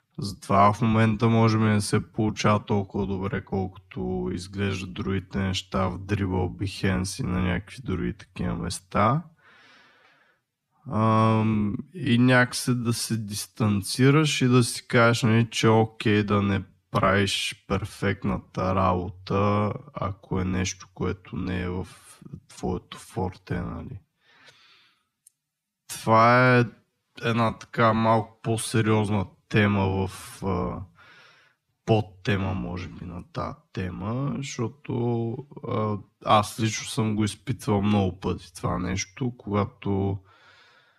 Затова в момента може би да не се получава толкова добре, колкото изглежда другите неща в Dribble Behance и на някакви други такива места и се да се дистанцираш и да си кажеш, че окей да не правиш перфектната работа, ако е нещо, което не е в твоето форте. Нали? Това е една така малко по-сериозна тема в подтема, може би, на тази тема, защото аз лично съм го изпитвал много пъти това нещо, когато